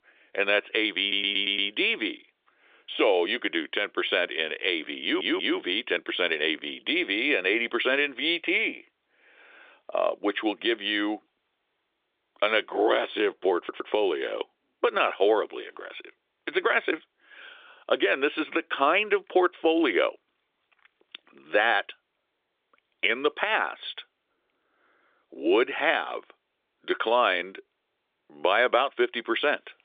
and that's AVDV. So you could do 10% in AVUV, 10% in AVDV, and 80% in VT, uh, which will give you an aggressive portfolio. But not horribly aggressive. It's aggressive. Again, this is the kind of portfolio that in the past would have declined by about